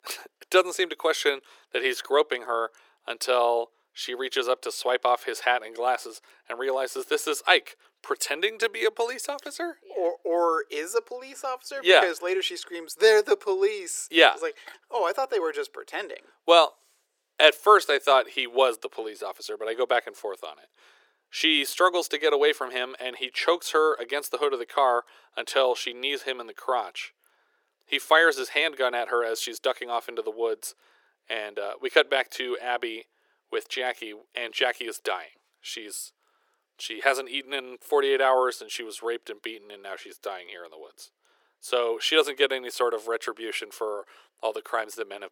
Doesn't seem to question that he's groping her until she reaches up to swipe off his hat and glasses and realizes this is Ike pretending to be a police officer. Or or is a police officer yeah. because later she screams, They're the police. Yeah. It's like, oh, I thought they were just pretending. Well, at first I thought he was the police officer, but I go back and forth on it. She struggles to get away from him and he chokes her against the hood of the car until she knees him in the crotch. He fires his handgun at her as she's ducking off into the woods, and uh, we cut back to Abby with Jackie, and Jackie is dying. She's she hasn't eaten in 48 hours, and she was raped and beaten, and now she's dying here in the woods. So she doesn't get any sort of retribution for all the crimes that men